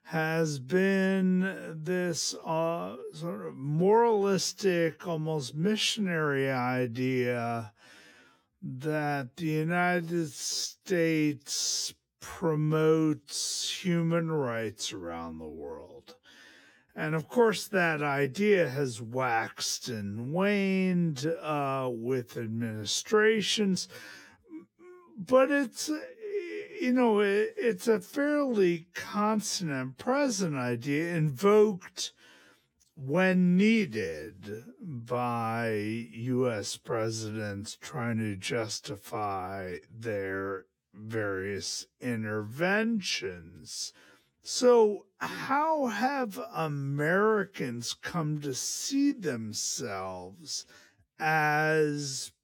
has been this uh, sort of moralistic, almost missionary idea that the United States promotes human rights around the world. And of course, that idea has waxed and waned uh, with administrations but it's you know it's a fairly constant and present idea invoked when needed by US presidents trying to justify their various interventions so how have Americans come to see themselves as